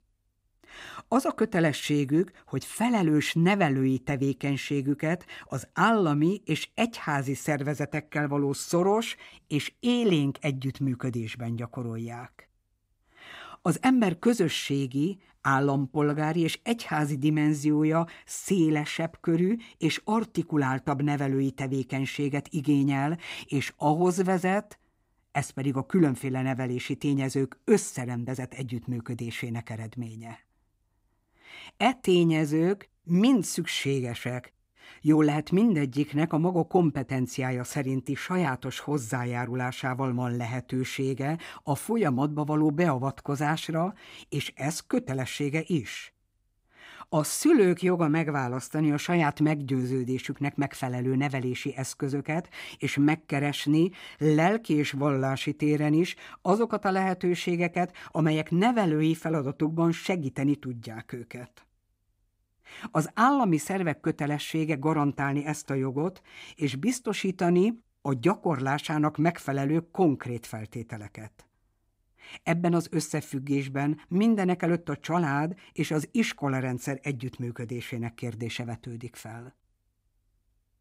Az a kötelességük, hogy felelős nevelői tevékenységüket az állami és egyházi szervezetekkel való szoros és élénk együttműködésben gyakorolják. Az ember közösségi, állampolgári és egyházi dimenziója szélesebb körű és artikuláltabb nevelői tevékenységet igényel, és ahhoz vezet, ez pedig a különféle nevelési tényezők összerendezett együttműködésének eredménye. E tényezők mind szükségesek. Jól lehet, mindegyiknek a maga kompetenciája szerinti sajátos hozzájárulásával van lehetősége a folyamatba való beavatkozásra, és ez kötelessége is a szülők joga megválasztani a saját meggyőződésüknek megfelelő nevelési eszközöket, és megkeresni lelki és vallási téren is azokat a lehetőségeket, amelyek nevelői feladatukban segíteni tudják őket. Az állami szervek kötelessége garantálni ezt a jogot, és biztosítani a gyakorlásának megfelelő konkrét feltételeket. Ebben az összefüggésben mindenek előtt a család és az iskola rendszer együttműködésének kérdése vetődik fel.